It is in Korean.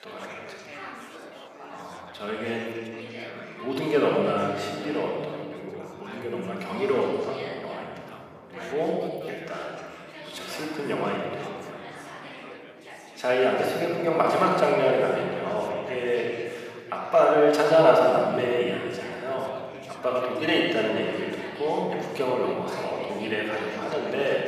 되었죠 어, 저에겐 모든 게 너무나 신비로웠던 그리고 모든 게 너무나 경이로웠던 영화입니다 그리고 일단 무척 슬픈 영화이기도 했고요 자, 이 안개 속의 풍경 마지막 장면에 가면요 이게 아빠를 찾아 나선 남매의 이야기잖아요 아빠가 독일에 있다는 얘기를 듣고, 이제 국경을 넘어서 독일에 가려고 하는데,